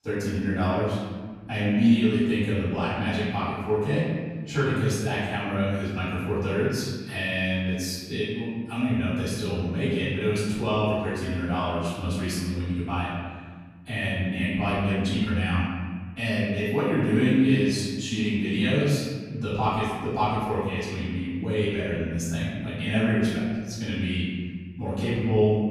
thirteen hundred dollars, I immediately think of the black magic Pocket Four K, sure, because that camera is Micro Four Thirds and it's it, I don't even know if they still make it, but it was twelve or thirteen hundred dollars most recently when you could buy it, and yeah, you, know, you can probably even get them cheaper now. And if what you're doing is shooting videos, the pocket the Pocket Four K is going to be way better than this thing, like in every respect. It's going to be more capable